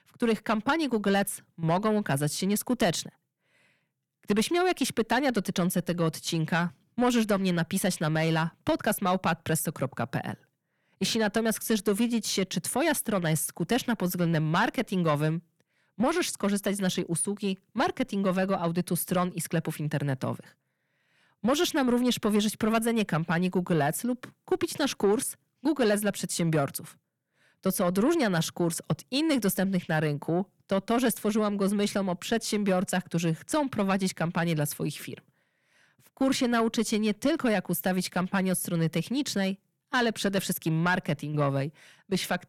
w których kampanie Google Ads mogą okazać się nieskuteczne. Gdybyś miał jakieś pytania dotyczące tego odcinka, możesz do mnie napisać na maila podcastmałpadpresso.pl. Jeśli natomiast chcesz dowiedzieć się, czy Twoja strona jest skuteczna pod względem marketingowym, możesz skorzystać z naszej usługi marketingowego audytu stron i sklepów internetowych. Możesz nam również powierzyć prowadzenie kampanii Google Ads lub kupić nasz kurs Google Ads dla przedsiębiorców. To, co odróżnia nasz kurs od innych dostępnych na rynku, to to, że stworzyłam go z myślą o przedsiębiorcach, którzy chcą prowadzić kampanię dla swoich firm. W kursie nauczycie nie tylko, jak ustawić kampanię od strony technicznej, ale przede wszystkim marketingowej, byś